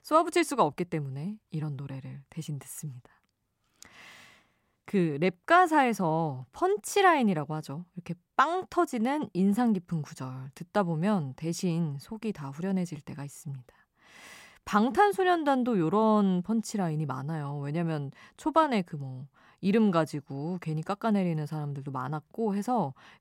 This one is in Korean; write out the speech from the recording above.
쏘아 붙일 수가 없기 때문에 이런 노래를 대신 듣습니다. 그 랩가사에서 펀치라인이라고 하죠. 이렇게 빵 터지는 인상 깊은 구절. 듣다 보면 대신 속이 다 후련해질 때가 있습니다. 방탄소년단도 요런 펀치라인이 많아요. 왜냐면 하 초반에 그 뭐, 이름 가지고 괜히 깎아내리는 사람들도 많았고 해서